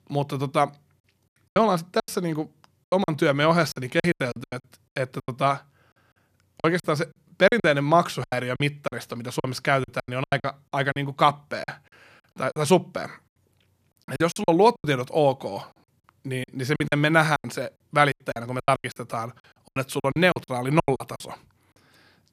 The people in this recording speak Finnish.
mutta tota, me ollaan tässä niinku oman työmme ohessa kehitelty, että, että, tota, oikeastaan se perinteinen maksuhäiriömittaristo, mitä Suomessa käytetään, niin on aika, aika niinku kappea tai, tai Et jos sulla on luottotiedot OK, niin, niin se, miten me nähdään se välittäjänä, kun me tarkistetaan, on, että sulla on neutraali nollataso.